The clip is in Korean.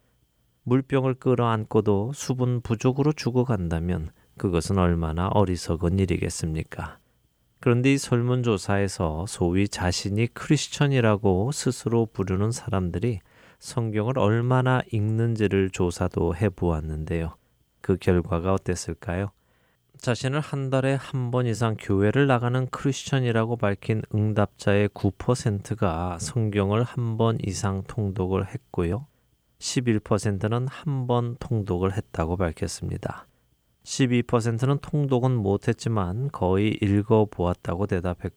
물병을 끌어안고도 수분 부족으로 죽어간다면 그것은 얼마나 어리석은 일이겠습니까? 그런데 이 설문조사에서 소위 자신이 크리스천이라고 스스로 부르는 사람들이 성경을 얼마나 읽는지를 조사도 해 보았는데요. 그 결과가 어땠을까요? 자신을 한 달에 한번 이상 교회를 나가는 크리스천이라고 밝힌 응답자의 9%가 성경을 한번 이상 통독을 했고요. 11%는 한번 통독을 했다고 밝혔습니다. 12%는 통독은 못했지만 거의 읽어보았다고